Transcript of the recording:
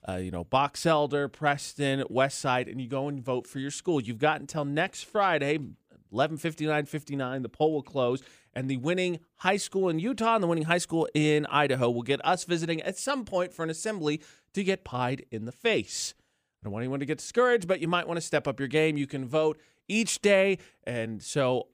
uh, you know box elder preston Westside, and you go and vote for your school you've got until next friday 11.59 59 the poll will close and the winning high school in utah and the winning high school in idaho will get us visiting at some point for an assembly to get pied in the face i don't want anyone to get discouraged but you might want to step up your game you can vote each day and so